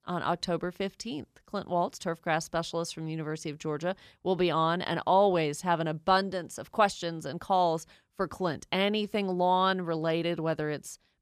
On October 15th, Clint Waltz, turfgrass specialist from the University of Georgia, will be on and always have an abundance of questions and calls for Clint. Anything lawn related, whether it's